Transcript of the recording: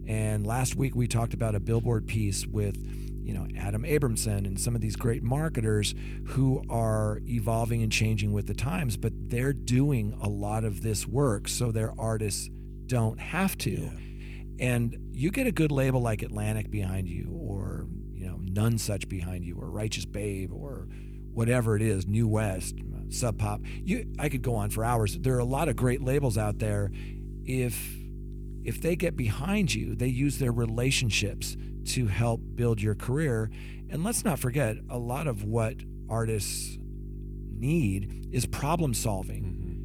and last week we talked about a billboard piece with, you know, Adam Abramson and some of these great marketers who are evolving and changing with the times. But they're doing a lot of this work, so their artists don't have to. Yeah. And you get a good label like Atlantic behind you, or you know, none such behind you, or Righteous Babe, or whatever it is, New West, Sub Pop. You, I could go on for hours. There are a lot of great labels out there. If if they get behind you they use their relationships to help build your career and let's not forget a lot of what artists need is problem solving mm-hmm.